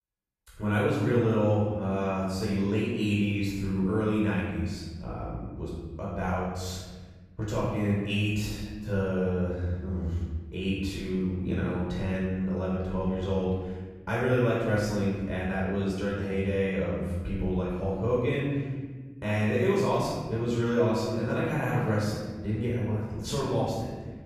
when i was real little uh let's say late 80s through early 90s um, was about we're talking eight to eight to, you know, 10, 11, 12 years old. I really liked wrestling, and that was during the heyday of people like Hulk Hogan. And it was awesome. It was really awesome. And then I got out of wrestling. I didn't get, I, was, I sort of lost it.